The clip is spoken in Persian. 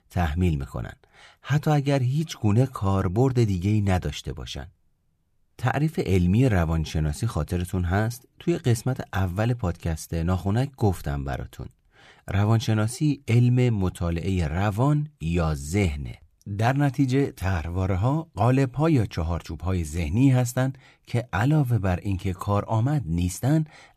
تحمیل می کنن. حتی اگر هیچ گونه کاربرد برد دیگه ای نداشته باشن تعریف علمی روانشناسی خاطرتون هست توی قسمت اول پادکست ناخونک گفتم براتون روانشناسی علم مطالعه روان یا ذهنه در نتیجه تهرواره ها قالب ها یا چهارچوب های ذهنی هستند که علاوه بر اینکه کار آمد نیستن